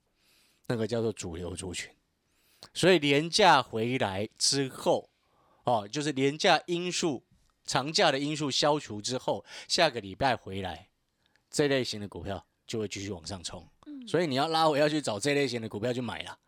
，那个叫做主流族群。所以廉价回来之后，哦，就是廉价因素、长假的因素消除之后，下个礼拜回来，这类型的股票就会继续往上冲。嗯、所以你要拉回要去找这类型的股票就买